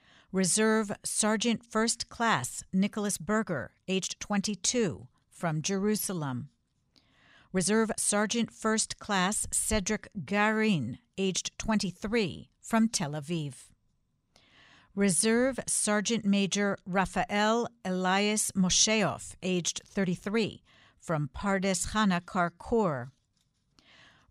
Reserve Sergeant 1st Class Nicholas Berger, aged 22, from Jerusalem. Reserve Sergeant 1st Class Cedric Garin, aged 23, from Tel Aviv. Reserve Sergeant Major Rafael Elias Mosheoff, aged 33, from Pardes Khana,